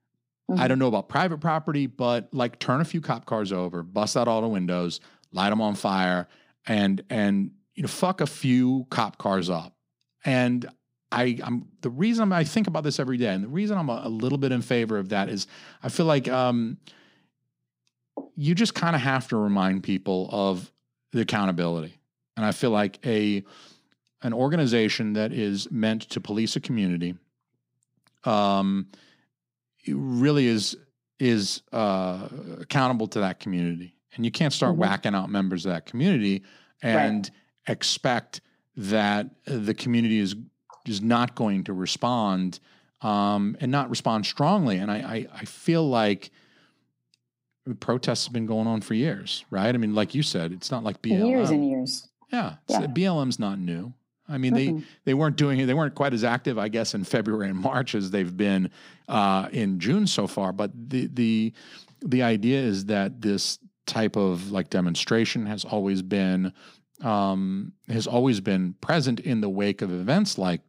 I don't know about private property, but like, turn a few cop cars over, bust out all the windows, light them on fire, and and you know, fuck a few cop cars up. And I, i the reason I'm, I think about this every day, and the reason I'm a, a little bit in favor of that is I feel like um, you just kind of have to remind people of the accountability. And I feel like a an organization that is meant to police a community um it really is is uh, accountable to that community. And you can't start right. whacking out members of that community and right. expect that the community is, is not going to respond um and not respond strongly. And I, I, I feel like protests have been going on for years, right? I mean, like you said, it's not like BLM years and years. Yeah. yeah. BLM's not new. I mean they, they weren't doing it they weren't quite as active I guess in February and March as they've been uh, in June so far but the the the idea is that this type of like demonstration has always been um, has always been present in the wake of events like